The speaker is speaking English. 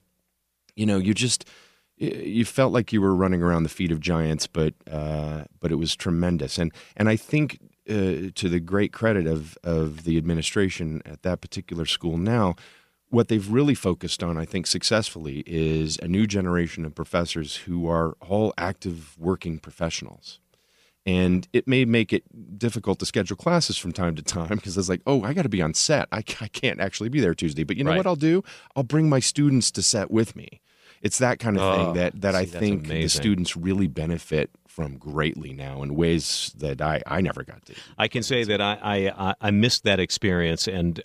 you know, you just you felt like you were running around the feet of giants, but uh, but it was tremendous, and and I think uh, to the great credit of of the administration at that particular school now. What they've really focused on, I think, successfully is a new generation of professors who are all active working professionals. And it may make it difficult to schedule classes from time to time because it's like, oh, I got to be on set. I can't actually be there Tuesday. But you know right. what I'll do? I'll bring my students to set with me. It's that kind of thing oh, that, that see, I think the students really benefit from greatly now in ways that I, I never got to. I can say to. that I, I, I missed that experience and I,